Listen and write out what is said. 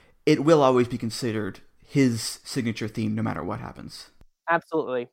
it will always be considered. His signature theme, no matter what happens. Absolutely.